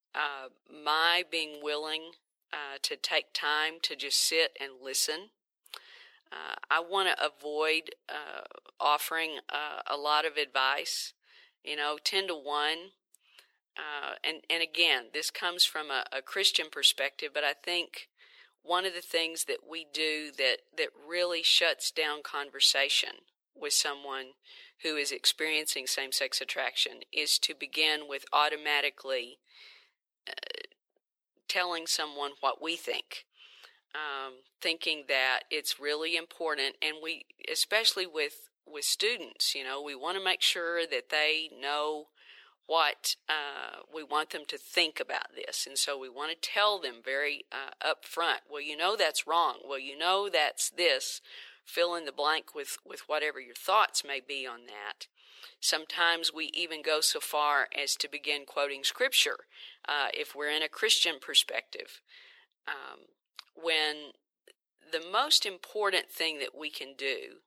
uh, my being willing uh, to take time to just sit and listen. Uh, I want to avoid uh, offering uh, a lot of advice, you know, ten to one. Uh, and and again, this comes from a, a Christian perspective. But I think one of the things that we do that that really shuts down conversation with someone who is experiencing same sex attraction is to begin with automatically uh, telling someone what we think. Um, thinking that it's really important. And we, especially with, with students, you know, we want to make sure that they know what, uh, we want them to think about this. And so we want to tell them very, uh, upfront. Well, you know, that's wrong. Well, you know, that's this. Fill in the blank with, with whatever your thoughts may be on that. Sometimes we even go so far as to begin quoting scripture, uh, if we're in a Christian perspective. Um, when the most important thing that we can do